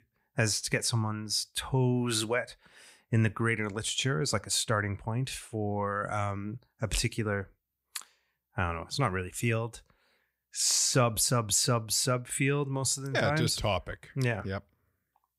as to get someone's toes wet. In the greater literature, is like a starting point for um, a particular—I don't know—it's not really field, sub-sub-sub-sub field. Most of the yeah, time. yeah, just topic. Yeah, yep.